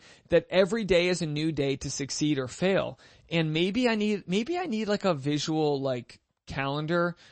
that every day is a new day to succeed or fail and maybe i need maybe i need like a visual like calendar